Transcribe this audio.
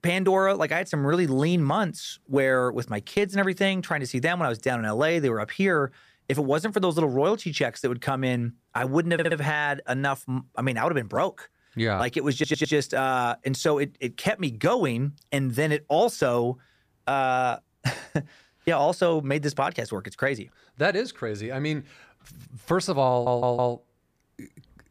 Pandora, like I had some really lean months where with my kids and everything, trying to see them when I was down in LA, they were up here. If it wasn't for those little royalty checks that would come in, I wouldn't have had enough. I mean, I would have been broke. Yeah, like it was just, uh, and so it it kept me going, and then it also, uh, yeah, also made this podcast work. It's crazy. That is crazy. I mean, f- first of all,